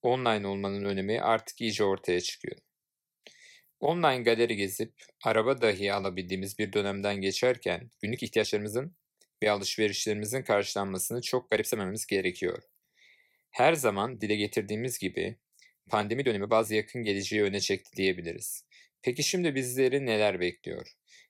online olmanın önemi artık iyice ortaya çıkıyor. Online galeri gezip araba dahi alabildiğimiz bir dönemden geçerken günlük ihtiyaçlarımızın ve alışverişlerimizin karşılanmasını çok garipsemememiz gerekiyor. Her zaman dile getirdiğimiz gibi pandemi dönemi bazı yakın geleceği öne çekti diyebiliriz. Peki şimdi bizleri neler bekliyor?